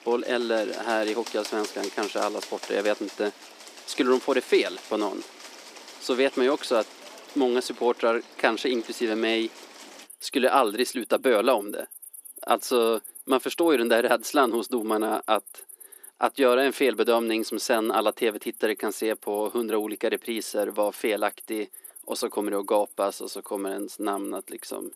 eller här i svenskan kanske alla sporter, jag vet inte. Skulle de få det fel på någon, så vet man ju också att många supportrar, kanske inklusive mig, skulle aldrig sluta böla om det. Alltså, man förstår ju den där rädslan hos domarna att, att göra en felbedömning som sen alla tv-tittare kan se på hundra olika repriser, var felaktig och så kommer det att gapas och så kommer ens namn att liksom,